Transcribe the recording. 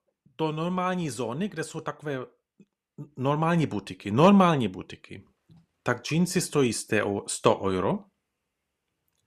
do normální zóny, kde jsou takové, Normální butiky, normální butiky, tak džínsy stojí o 100 euro.